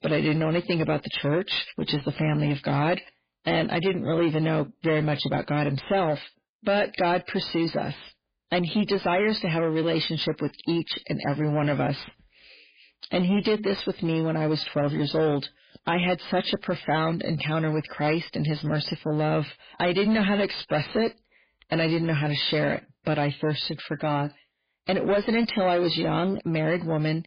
but I didn't know anything about the church, which is the family of God. And I didn't really even know very much about God himself. But God pursues us, and He desires to have a relationship with each and every one of us. And He did this with me when I was 12 years old. I had such a profound encounter with Christ and His merciful love. I didn't know how to express it, and I didn't know how to share it, but I thirsted for God. And it wasn't until I was a young, married woman,